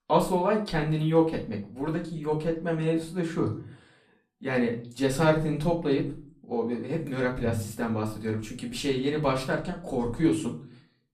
Asıl olay kendini yok etmek. Buradaki yok etme mevzusu da şu. Yani cesaretini toplayıp, o hep nöroplastiksten bahsediyorum. Çünkü bir şeye yeni başlarken korkuyorsun.